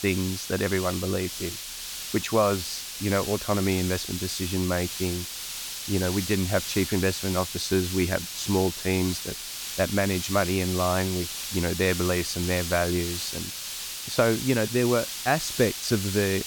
things that everyone believed in which was, you know, autonomy, investment decision-making, you know, we didn't have chief investment officers. We have small teams that, that manage money in line with, you know, their beliefs and their values. And so, you know, there were aspects of the